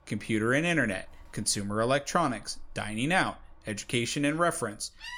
computer and internet, consumer electronics, dining out, education and reference,